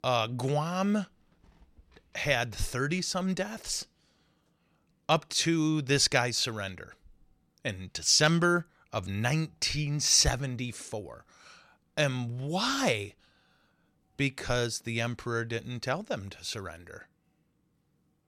Uh, guam had 30 some deaths up to this guy's surrender in december of 1974 and why because the emperor didn't tell them to surrender